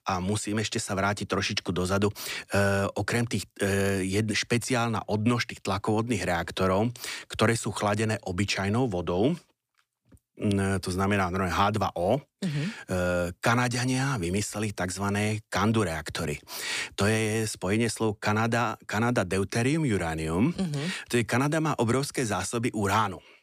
A musíme ešte sa vrátiť trošičku dozadu, e, okrem tých e, jedna, špeciálna odnož tých tlakovodných reaktorov, ktoré sú chladené obyčajnou vodou to znamená H2O, Kanadiáni vymysleli tzv. reaktory. To je spojenie slov Kanada, Kanada, deuterium, uranium, to je, Kanada má obrovské zásoby uránu.